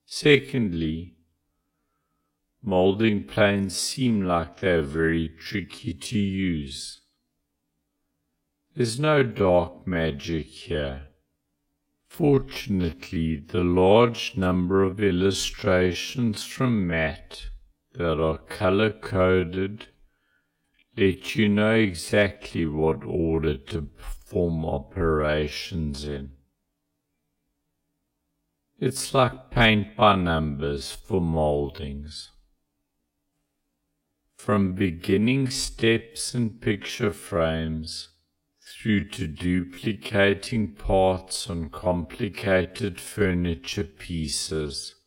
Secondly, molding planes seem like they're very tricky to use. There's no dark magic here. Fortunately, the large number of illustrations from Matt that are color-coded let you know exactly what order to perform operations in it's like paint-by-numbers for mouldings. From beginning steps and picture frames through to duplicating parts on complicated furniture pieces,